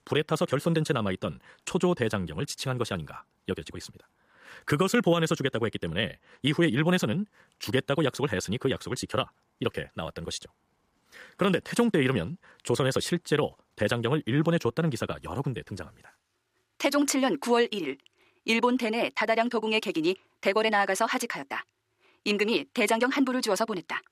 불에 타서 결손된 채 남아있던 초조 대장경을 지칭한 것이 아닌가 여겨지고 있습니다. 그것을 보완해서 주겠다고 했기 때문에 이후에 일본에서는 주겠다고 약속을 했으니 그 약속을 지켜라 이렇게 나왔던 것이죠. 그런데 태종 때에 이르면 조선에서 실제로 대장경을 일본에 줬다는 기사가 여러 군데 등장합니다. 태종 7년 9월 1일, 일본 대내 다다량 더궁의 객인이 대궐에 나아가서 하직하였다. 임금이 대장경 한부를 주어서 보냈다.